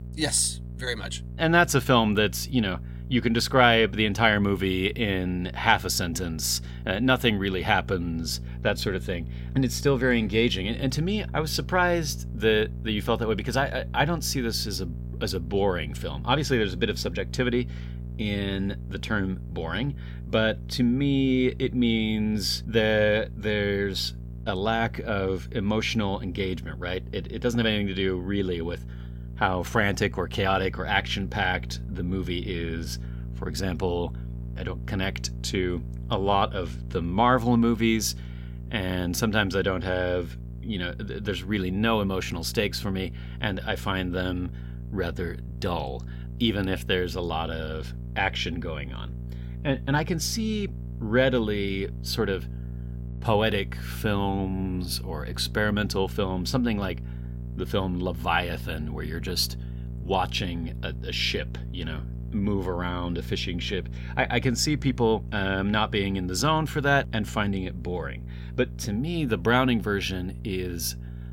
Yes, very much. And that's a film that's you know. You can describe the entire movie in half a sentence. Uh, nothing really happens. That sort of thing, and it's still very engaging. And, and to me, I was surprised that that you felt that way because I I don't see this as a as a boring film. Obviously, there's a bit of subjectivity in the term boring, but to me, it means that there's a lack of emotional engagement. Right? it, it doesn't have anything to do really with. How frantic or chaotic or action packed the movie is, for example, I don't connect to a lot of the Marvel movies, and sometimes I don't have you know there's really no emotional stakes for me, and I find them rather dull, even if there's a lot of action going on and and I can see readily sort of poetic films or experimental films, something like the film Leviathan, where you're just watching a, a ship, you know, move around a fishing ship. I, I can see people um, not being in the zone for that and finding it boring. But to me, the Browning version is